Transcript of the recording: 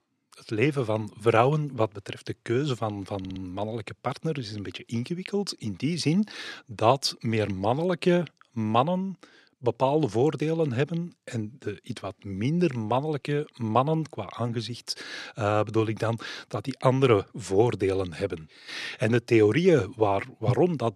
Het leven van vrouwen, wat betreft de keuze van, van mannelijke partners, is een beetje ingewikkeld. In die zin dat meer mannelijke mannen bepaalde voordelen hebben en de iets wat minder mannelijke mannen qua aangezicht, uh, bedoel ik dan dat die andere voordelen hebben. En de theorieën waar, waarom dat